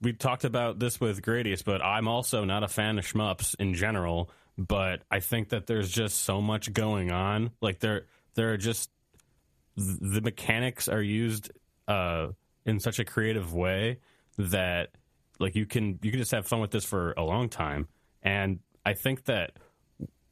we talked about this with Gradius, but i'm also not a fan of shmups in general but i think that there's just so much going on like there, there are just the mechanics are used uh, in such a creative way that like you can you can just have fun with this for a long time and i think that